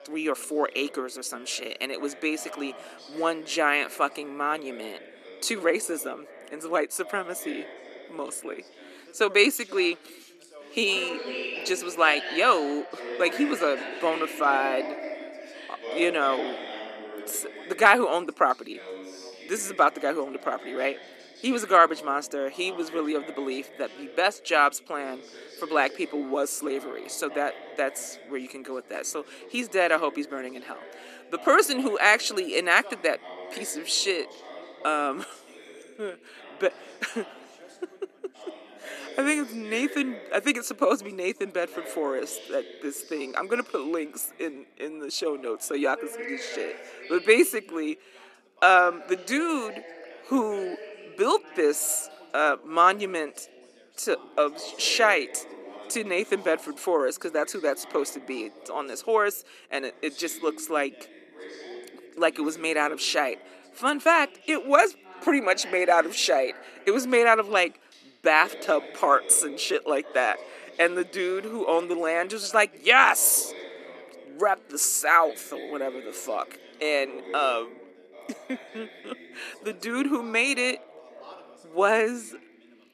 3 or 4 acres or some shit and it was basically one giant fucking monument to racism and white supremacy mostly so basically he just was like yo like he was a bona fide you know the guy who owned the property this is about the guy who owned the property right he was a garbage monster he was really of the belief that the best jobs plan for black people was slavery so that that's where you can go with that so he's dead i hope he's burning in hell the person who actually enacted that piece of shit um but I think it's Nathan. I think it's supposed to be Nathan Bedford Forrest that this thing. I'm gonna put links in in the show notes so y'all can see this shit. But basically, um, the dude who built this uh, monument to of shite to Nathan Bedford Forrest because that's who that's supposed to be. It's on this horse, and it, it just looks like like it was made out of shite. Fun fact: it was pretty much made out of shite it was made out of like bathtub parts and shit like that and the dude who owned the land just was like yes rep the south or whatever the fuck and um the dude who made it was